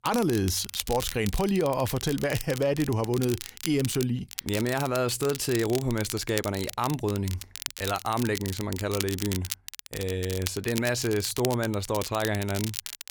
anderledes sportsgren. Prøv lige at fortælle, hvad er det, du har vundet EM Søl i? Jamen, jeg har været sted til Europamesterskaberne i armbrydning, eller armlægning, som man kalder det i byen. Så det er en masse store mænd, der står og trækker hinanden.